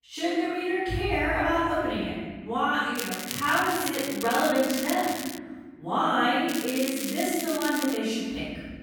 should the reader care about opening it? Why, you know, how is it relevant to them? Why is this the one that they should pick?